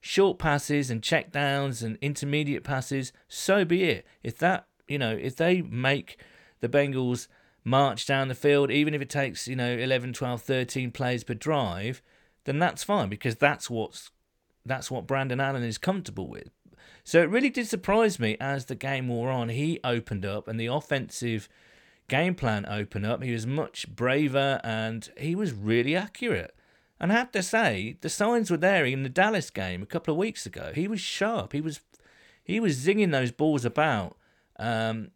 short passes and check downs and intermediate passes, so be it. if that, you know, if they make the bengals march down the field, even if it takes, you know, 11, 12, 13 plays per drive, then that's fine because that's what's, that's what brandon allen is comfortable with. so it really did surprise me as the game wore on. he opened up and the offensive, game plan open up he was much braver and he was really accurate and i have to say the signs were there in the dallas game a couple of weeks ago he was sharp he was he was zinging those balls about um,